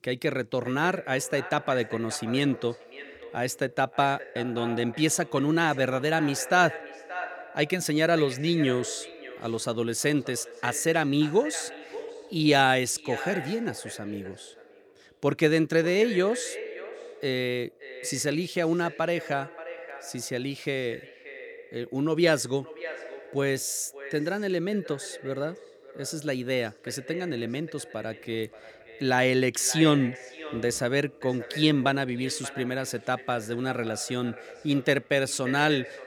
que hay que retornar a esta etapa de conocimiento, a esta etapa en donde empieza con una verdadera amistad, hay que enseñar a los niños, a los adolescentes a ser amigos y a escoger bien a sus amigos, porque de entre de ellos, eh, si se elige a una pareja, si se elige eh, un noviazgo, pues tendrán elementos, ¿verdad? Esa es la idea, que se tengan elementos para que la elección de saber con quién van a vivir sus primeras etapas de una relación interpersonal